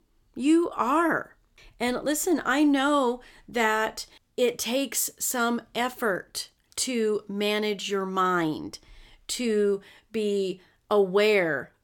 You are. And listen, I know that it takes some effort to manage your mind, to be aware.